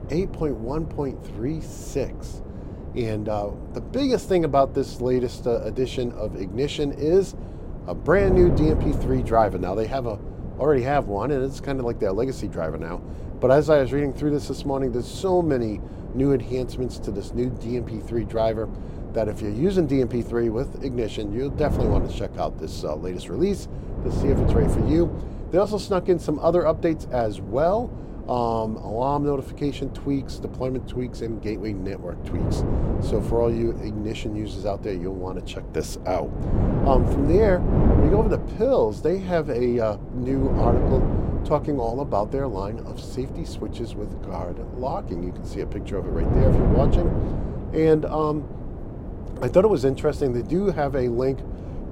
point one point three six. And uh, the biggest thing about this latest uh, edition of ignition is a brand new DMP three driver. Now they have a already have one, and it's kind of like their legacy driver now. But as I was reading through this this morning, there's so many new enhancements to this new DMP three driver that if you're using DMP three with ignition, you'll definitely want to check out this uh, latest release. To see if it's right for you. They also snuck in some other updates as well um, alarm notification tweaks, deployment tweaks, and gateway network tweaks. So, for all you ignition users out there, you'll want to check this out. Um, from there, we go over to Pills, they have a uh, new article talking all about their line of safety switches with guard locking. You can see a picture of it right there if you're watching. And um, I thought it was interesting, they do have a link.